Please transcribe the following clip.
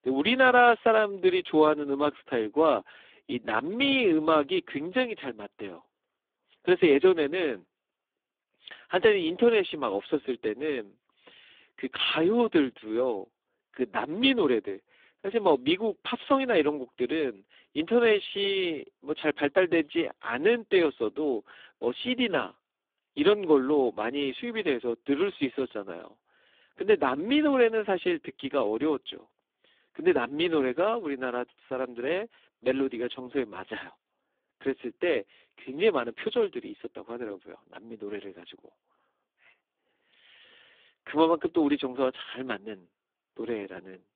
우리나라 사람들이 좋아하는 음악 스타일과 이 남미 음악이 굉장히 잘 맞대요. 그래서 예전에는 한때 인터넷이 막 없었을 때는 그 가요들도요, 그 남미 노래들. 사실 뭐 미국 팝송이나 이런 곡들은 인터넷이 뭐잘 발달되지 않은 때였어도 뭐 CD나 이런 걸로 많이 수입이 돼서 들을 수 있었잖아요. 근데 남미 노래는 사실 듣기가 어려웠죠. 근데 남미 노래가 우리나라 사람들의 멜로디가 정서에 맞아요. 그랬을 때 굉장히 많은 표절들이 있었다고 하더라고요. 남미 노래를 가지고 그만큼 또 우리 정서와 잘 맞는 노래라는